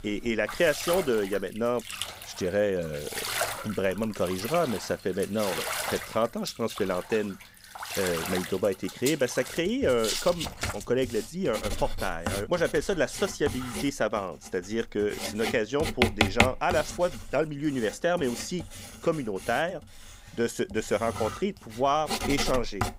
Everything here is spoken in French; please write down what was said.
Et, et la création de... Il y a maintenant, je dirais, Ibrahim euh, me corrigera, mais ça fait maintenant près de 30 ans, je pense que l'antenne... Euh, Manitoba a été créé, ben ça a créé, un, comme mon collègue l'a dit, un, un portail. Un, moi, j'appelle ça de la sociabilité savante, c'est-à-dire que c'est une occasion pour des gens à la fois dans le milieu universitaire, mais aussi communautaire, de se, de se rencontrer, de pouvoir échanger.